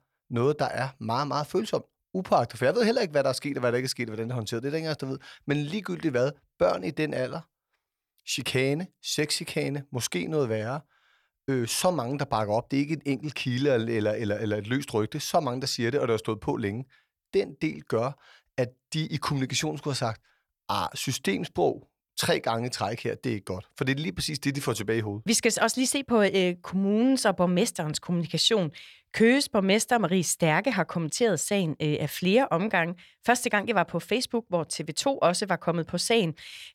noget, der er meget, meget følsomt. Upagt, for jeg ved heller ikke, hvad der er sket, og hvad der ikke er sket, og hvordan det er håndteret. Det er der, ikke, jeg har, der ved. Men ligegyldigt hvad? Børn i den alder, chikane, sexchikane, måske noget værre så mange, der bakker op. Det er ikke et en enkelt kilde eller, eller, eller, eller et løst rygte. Så mange, der siger det, og der har stået på længe. Den del gør, at de i kommunikation skulle have sagt, at ah, systemsbrug tre gange træk her, det er ikke godt. For det er lige præcis det, de får tilbage i hovedet. Vi skal også lige se på øh, kommunens og borgmesterens kommunikation. Køges borgmester Marie Stærke har kommenteret sagen ø, af flere omgange. Første gang, jeg var på Facebook, hvor TV2 også var kommet på sagen.